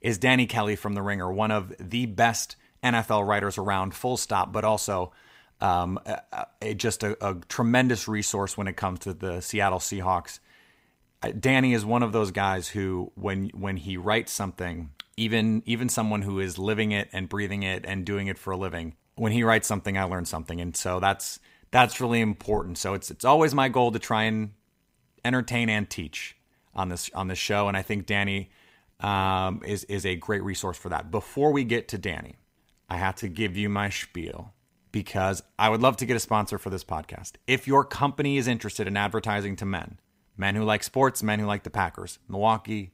is Danny Kelly from The Ringer, one of the best. NFL writers around full stop, but also um, uh, just a, a tremendous resource when it comes to the Seattle Seahawks. Danny is one of those guys who, when when he writes something, even even someone who is living it and breathing it and doing it for a living, when he writes something, I learn something, and so that's that's really important. So it's it's always my goal to try and entertain and teach on this on this show, and I think Danny um, is is a great resource for that. Before we get to Danny i have to give you my spiel because i would love to get a sponsor for this podcast if your company is interested in advertising to men men who like sports men who like the packers milwaukee